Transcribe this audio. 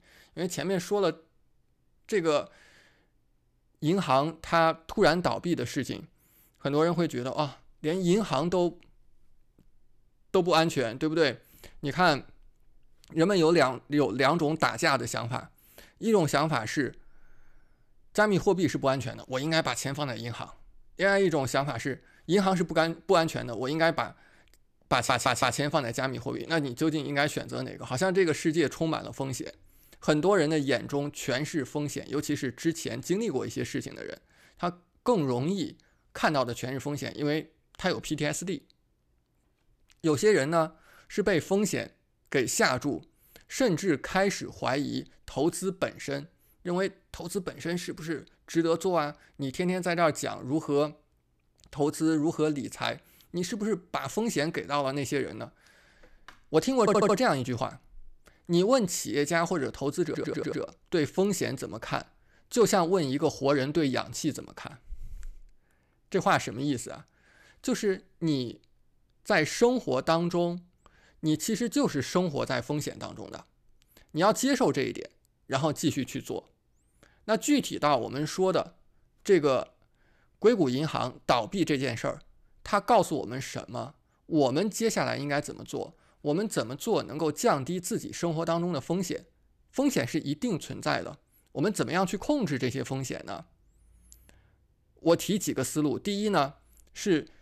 。因为前面说了，这个银行它突然倒闭的事情。很多人会觉得啊、哦，连银行都都不安全，对不对？你看，人们有两有两种打架的想法，一种想法是，加密货币是不安全的，我应该把钱放在银行；，另外一种想法是，银行是不干不安全的，我应该把把钱放在加密货币。那你究竟应该选择哪个？好像这个世界充满了风险，很多人的眼中全是风险，尤其是之前经历过一些事情的人，他更容易。看到的全是风险，因为他有 PTSD。有些人呢是被风险给吓住，甚至开始怀疑投资本身，认为投资本身是不是值得做啊？你天天在这儿讲如何投资、如何理财，你是不是把风险给到了那些人呢？我听过这样一句话：你问企业家或者投资者对风险怎么看，就像问一个活人对氧气怎么看。这话什么意思啊？就是你在生活当中，你其实就是生活在风险当中的，你要接受这一点，然后继续去做。那具体到我们说的这个硅谷银行倒闭这件事儿，它告诉我们什么？我们接下来应该怎么做？我们怎么做能够降低自己生活当中的风险？风险是一定存在的，我们怎么样去控制这些风险呢？我提几个思路，第一呢是